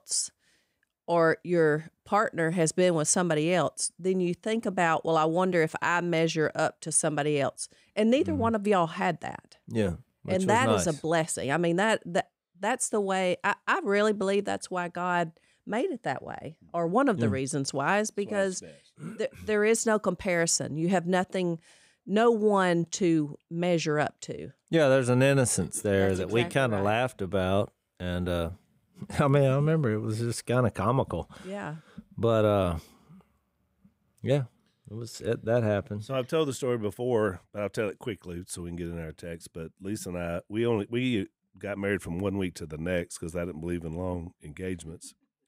or your partner has been with somebody else, then you think about, well, I wonder if I measure up to somebody else. And neither mm-hmm. one of y'all had that. Yeah. Which and was that nice. is a blessing. I mean, that, that that's the way I, I really believe that's why God made it that way or one of the mm-hmm. reasons why is because well, th- there is no comparison you have nothing no one to measure up to yeah there's an innocence there that's that exactly we kind of right. laughed about and uh I mean I remember it was just kind of comical yeah but uh yeah it was it, that happened so I've told the story before but I'll tell it quickly so we can get in our text but Lisa and I we only we got married from one week to the next because I didn't believe in long engagements